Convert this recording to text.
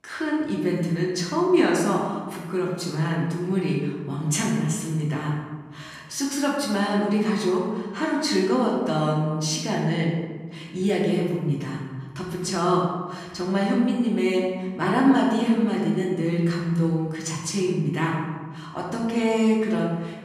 큰 이벤트는 처음이어서 부끄럽지만 눈물이 왕창 났습니다. 쑥스럽지만 우리 가족 하루 즐거웠던 시간을 이야기해 봅니다. 덧붙여 정말 현미 님의 말 한마디 한마디는 늘 감동 그 자체입니다. 어떻게 그런